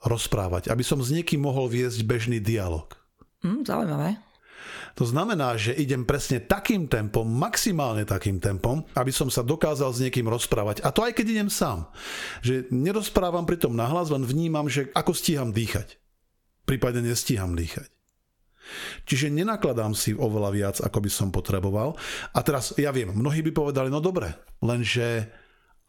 rozprávať, aby som s niekým mohol viesť bežný dialog. Mm, zaujímavé. To znamená, že idem presne takým tempom, maximálne takým tempom, aby som sa dokázal s niekým rozprávať. A to aj keď idem sám. Že nerozprávam pritom nahlas, len vnímam, že ako stíham dýchať. Prípadne nestíham dýchať. Čiže nenakladám si oveľa viac, ako by som potreboval. A teraz ja viem, mnohí by povedali, no dobre, lenže